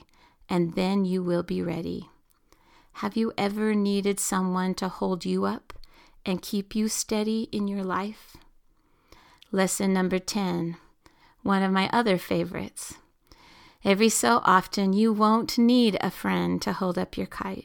and then you will be ready. Have you ever needed someone to hold you up and keep you steady in your life? Lesson number 10. One of my other favorites. Every so often, you won't need a friend to hold up your